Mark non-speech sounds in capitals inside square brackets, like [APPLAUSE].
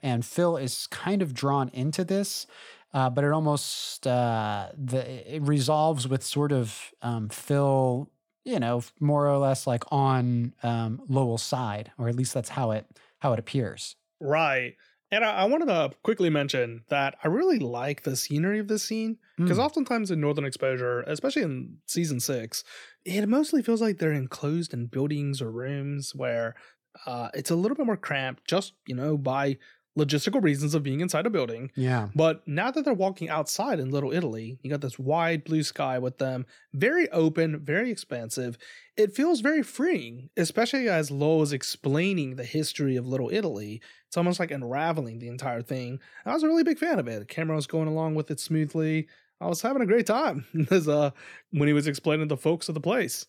and Phil is kind of drawn into this. Uh, but it almost uh, the it resolves with sort of um, Phil, you know, more or less like on um, Lowell's side, or at least that's how it how it appears. Right and I, I wanted to quickly mention that i really like the scenery of this scene because mm. oftentimes in northern exposure especially in season six it mostly feels like they're enclosed in buildings or rooms where uh, it's a little bit more cramped just you know by Logistical reasons of being inside a building. Yeah. But now that they're walking outside in Little Italy, you got this wide blue sky with them. Very open, very expansive. It feels very freeing, especially as Lowell is explaining the history of Little Italy. It's almost like unraveling the entire thing. I was a really big fan of it. The camera was going along with it smoothly. I was having a great time [LAUGHS] when he was explaining the folks of the place.